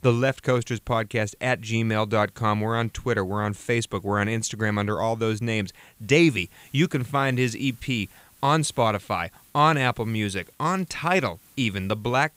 the left coasters podcast at gmail.com we're on twitter we're on facebook we're on instagram under all those names davy you can find his ep on spotify on apple music on tidal even the black